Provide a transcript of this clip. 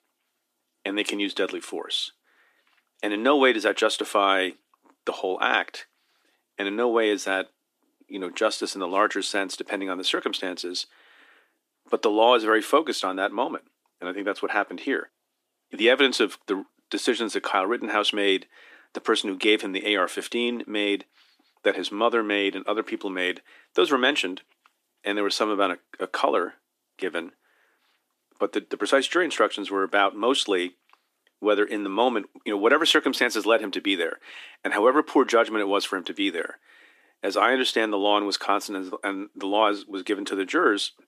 and they can use deadly force. And in no way does that justify the whole act. And in no way is that, you know, justice in the larger sense, depending on the circumstances. But the law is very focused on that moment and i think that's what happened here. the evidence of the decisions that kyle rittenhouse made, the person who gave him the ar-15 made, that his mother made and other people made, those were mentioned, and there was some amount of color given. but the, the precise jury instructions were about mostly whether in the moment, you know, whatever circumstances led him to be there. and however poor judgment it was for him to be there, as i understand the law in wisconsin and the law was given to the jurors,